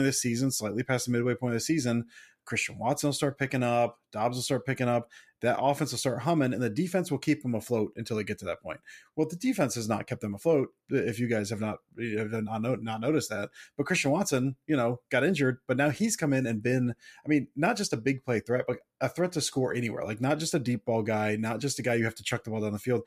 of the season, slightly past the midway point of the season. Christian Watson will start picking up, Dobbs will start picking up, that offense will start humming, and the defense will keep them afloat until they get to that point. Well, the defense has not kept them afloat if you guys have not have not noticed that. But Christian Watson, you know, got injured, but now he's come in and been—I mean, not just a big play threat, but a threat to score anywhere. Like not just a deep ball guy, not just a guy you have to chuck the ball down the field.